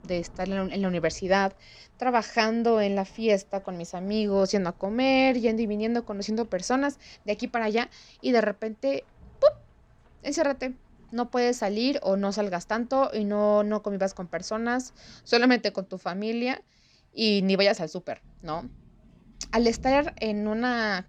de estar en la, en la universidad, trabajando, en la fiesta con mis amigos, yendo a comer, yendo y viniendo, conociendo personas de aquí para allá, y de repente, ¡pum! enciérrate. No puedes salir o no salgas tanto y no, no convivas con personas, solamente con tu familia y ni vayas al súper, ¿no? Al estar en una